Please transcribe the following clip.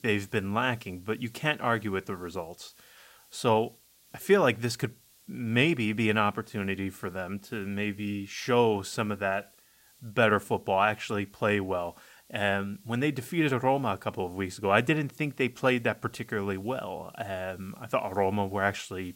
they've been lacking, but you can't argue with the results. So I feel like this could maybe be an opportunity for them to maybe show some of that. Better football actually play well, and um, when they defeated Roma a couple of weeks ago, I didn't think they played that particularly well. Um, I thought Roma were actually